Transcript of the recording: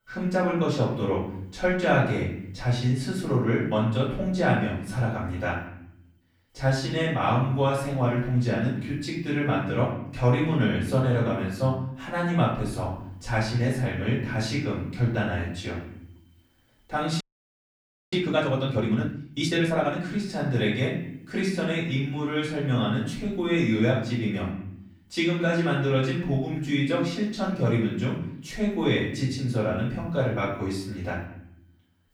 흠잡을 것이 없도록 철저하게 자신 스스로를 먼저 통제하며 살아갑니다. 자신의 마음과 생활을 통제하는 규칙들을 만들어 결의문을 써내려가면서 하나님 앞에서 자신의 삶을 다시금 결단하였지요. 당시 그가 적었던 결의문은 이 시대를 살아가는 크리스찬들에게 크리스천의 임무를 설명하는 최고의 요약집이며 지금까지 만들어진 복음주의적 실천 결의문 중 최고의 지침서라는 평가를 받고 있습니다.